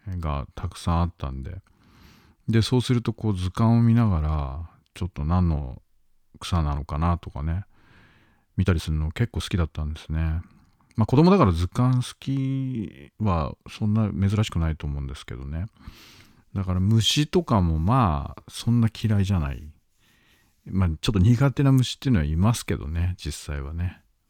がたくさんあったんで。で、そうするとこう図鑑を見ながらちょっと何の草なのかなとかね見たりするの結構好きだったんですねまあ子供だから図鑑好きはそんな珍しくないと思うんですけどねだから虫とかもまあそんな嫌いじゃないまあちょっと苦手な虫っていうのはいますけどね実際はねう